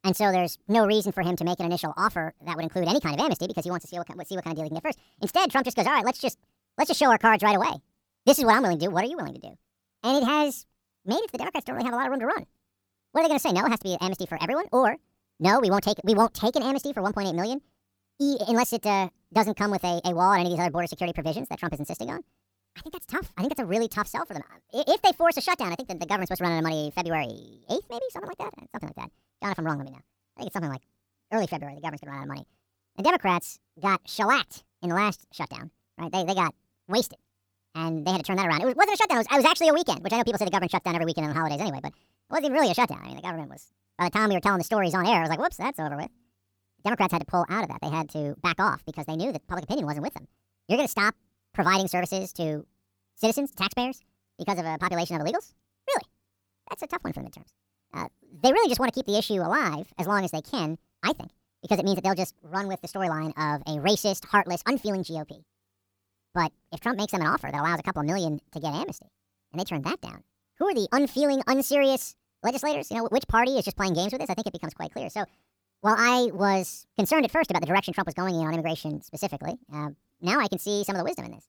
and so there's no reason for him to make an initial offer that would include any kind of amnesty because he wants to see what kind of, see what kind of deal he can get first. Instead, Trump just goes, "All right, let's just let's just show our cards right away. This is what I'm willing to do. What are you willing to do?" And it has made it to the Democrats don't really have a lot of room to run. What are they going to say? No, it has to be amnesty for everyone or no, we won't take we won't take an amnesty for 1.8 million. Unless it uh, doesn't come with a, a wall or any of these other border security provisions that Trump is insisting on, I think that's tough. I think that's a really tough sell for them. If they force a shutdown, I think that the government's supposed to run out of money February 8th, maybe something like that. Something like that. John, if I'm wrong, let me know. I think it's something like early February the government's going to run out of money. And Democrats got shellacked in the last shutdown, right? They They got. Wasted. And they had to turn that around. It was, wasn't a shutdown. It was it was actually a weekend, which I know people say the government shuts down every weekend and on holidays anyway, but it wasn't even really a shutdown. I mean the government was by the time we were telling the stories on air, it was like, whoops, that's over with. Democrats had to pull out of that. They had to back off because they knew that public opinion wasn't with them. You're gonna stop providing services to citizens, to taxpayers, because of a population of illegals? Really? That's a tough one for the midterms. Uh, they really just want to keep the issue alive as long as they can, I think, because it means that they'll just run with the storyline of a racist, heartless, unfeeling GOP. But if Trump makes them an offer that allows a couple of million to get amnesty, and they turn that down, who are the unfeeling, unserious? legislators you know which party is just playing games with this I think it becomes quite clear so while I was concerned at first about the direction Trump was going in on immigration specifically uh, now I can see some of the wisdom in this